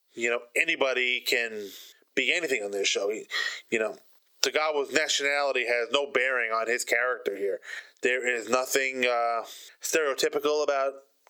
you know, anybody can be anything on this show. He, you know, Tagawa's nationality has no bearing on his character here. There is nothing uh, stereotypical about